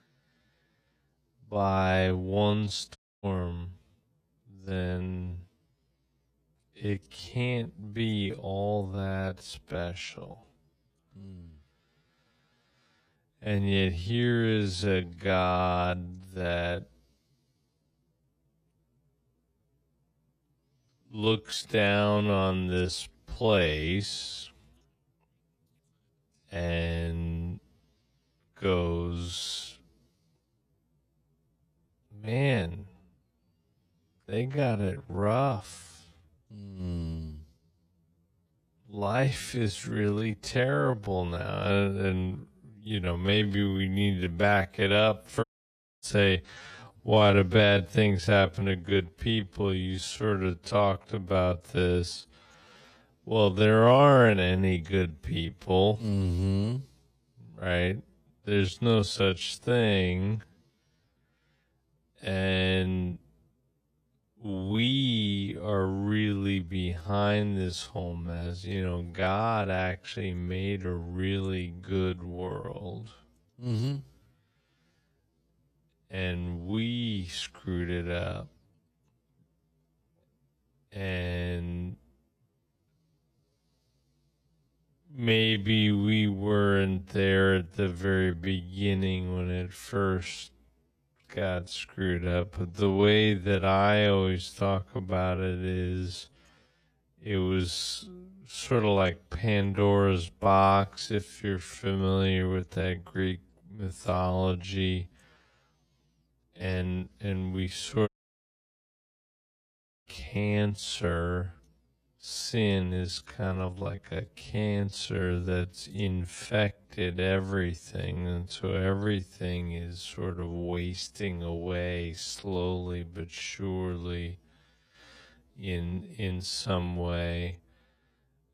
by one storm, then it can't be all that special. And yet, here is a God that looks down on this place and goes, Man, they got it rough. Mm. Life is really terrible now. And, and, you know, maybe we need to back it up first and say, Why do bad things happen to good people? You sort of talked about this. Well, there aren't any good people, Mm -hmm. right? There's no such thing. And,. We are really behind this whole mess. you know, God actually made a really good world, mm-hmm. and we screwed it up. And maybe we weren't there at the very beginning when it first got screwed up. But the way that I always talk about it is it was sort of like Pandora's box, if you're familiar with that Greek mythology, and and we sort cancer. Sin is kind of like a cancer that's infected everything, and so everything is sort of wasting away slowly but surely in, in some way.